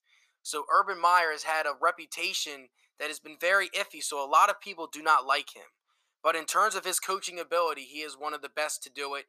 so Urban Meyer has had a reputation that has been very iffy. So a lot of people do not like him, but in terms of his coaching ability, he is one of the best to do it.